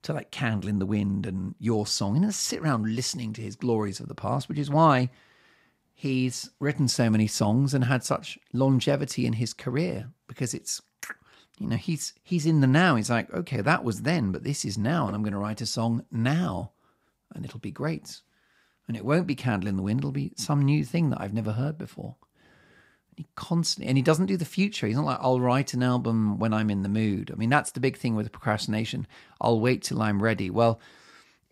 to like Candle in the Wind and your song. He doesn't sit around listening to his glories of the past, which is why. He's written so many songs and had such longevity in his career because it's, you know, he's he's in the now. He's like, okay, that was then, but this is now, and I'm going to write a song now, and it'll be great, and it won't be candle in the wind. It'll be some new thing that I've never heard before. And he constantly and he doesn't do the future. He's not like I'll write an album when I'm in the mood. I mean, that's the big thing with procrastination. I'll wait till I'm ready. Well,